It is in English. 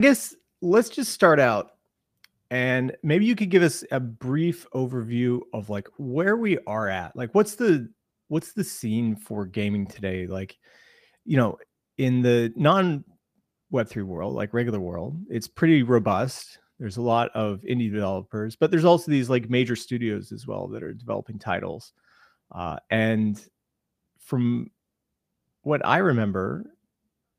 guess Let's just start out and maybe you could give us a brief overview of like where we are at. Like what's the what's the scene for gaming today? Like you know, in the non web3 world, like regular world. It's pretty robust. There's a lot of indie developers, but there's also these like major studios as well that are developing titles. Uh and from what I remember,